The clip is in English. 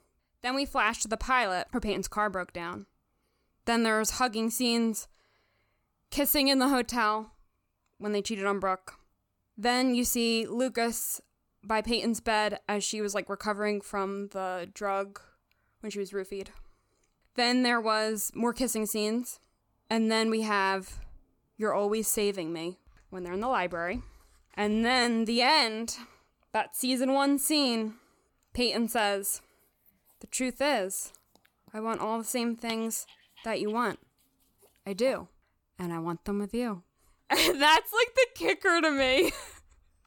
Then we flash to the pilot, where Peyton's car broke down. Then there's hugging scenes, kissing in the hotel, when they cheated on Brooke. Then you see Lucas by Peyton's bed as she was like recovering from the drug when she was roofied. Then there was more kissing scenes and then we have you're always saving me when they're in the library and then the end that season one scene peyton says the truth is i want all the same things that you want i do and i want them with you and that's like the kicker to me